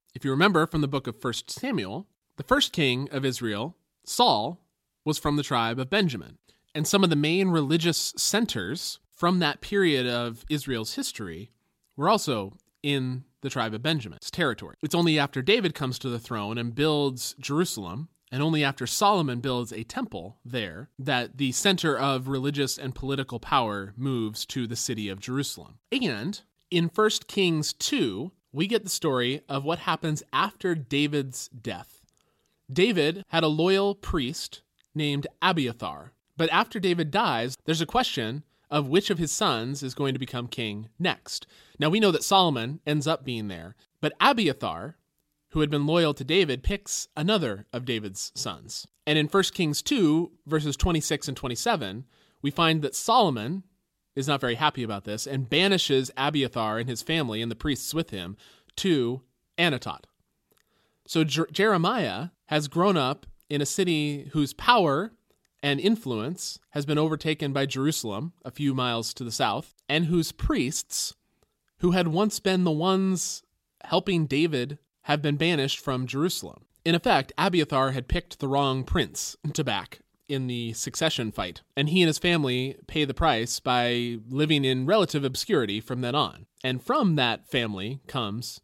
If you remember from the book of 1 Samuel, the first king of Israel, Saul, was from the tribe of Benjamin. And some of the main religious centers from that period of Israel's history were also in the tribe of Benjamin's territory. It's only after David comes to the throne and builds Jerusalem and only after Solomon builds a temple there that the center of religious and political power moves to the city of Jerusalem. And in 1 Kings 2, we get the story of what happens after David's death. David had a loyal priest named Abiathar. But after David dies, there's a question of which of his sons is going to become king next. Now we know that Solomon ends up being there, but Abiathar who had been loyal to david picks another of david's sons and in 1 kings 2 verses 26 and 27 we find that solomon is not very happy about this and banishes abiathar and his family and the priests with him to anatot. so Jer- jeremiah has grown up in a city whose power and influence has been overtaken by jerusalem a few miles to the south and whose priests who had once been the ones helping david. Have been banished from Jerusalem. In effect, Abiathar had picked the wrong prince to back in the succession fight, and he and his family pay the price by living in relative obscurity from then on. And from that family comes